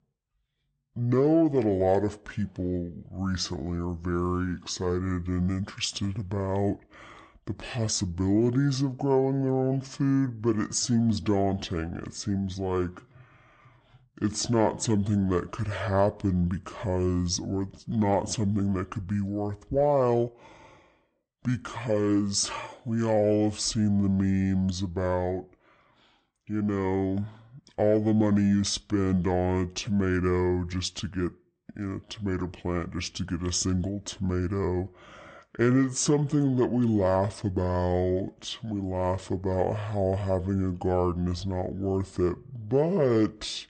know that a lot of people recently are very excited and interested about the possibilities of growing their own food, but it seems daunting. It seems like it's not something that could happen because, or it's not something that could be worthwhile because we all have seen the memes about, you know, all the money you spend on a tomato just to get, you know, tomato plant just to get a single tomato. And it's something that we laugh about. We laugh about how having a garden is not worth it. But